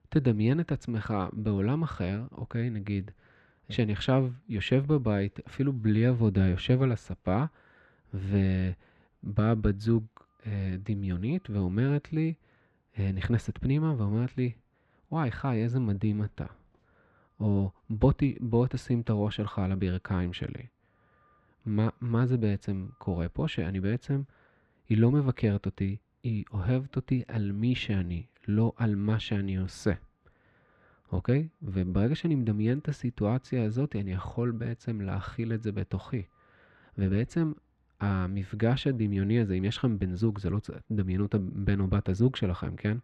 תדמיין את עצמך בעולם אחר, אוקיי, נגיד, שאני עכשיו יושב בבית, אפילו בלי עבודה, יושב על הספה, ו... באה בת זוג אה, דמיונית ואומרת לי, אה, נכנסת פנימה ואומרת לי, וואי חי, איזה מדהים אתה. או בוא, ת, בוא תשים את הראש שלך על הברכיים שלי. ما, מה זה בעצם קורה פה? שאני בעצם, היא לא מבקרת אותי, היא אוהבת אותי על מי שאני, לא על מה שאני עושה. אוקיי? וברגע שאני מדמיין את הסיטואציה הזאת, אני יכול בעצם להכיל את זה בתוכי. ובעצם... המפגש הדמיוני הזה, אם יש לכם בן זוג, זה לא צריך לדמיינו את הבן או בת הזוג שלכם, כן?